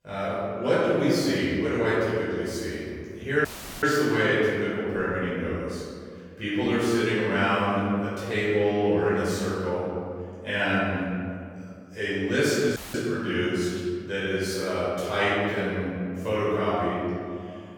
what do we see? What do I typically see? Here's the way a typical prayer meeting goes. People are sitting around a table or in a circle, and a list is produced that is uh, typed and photocopied.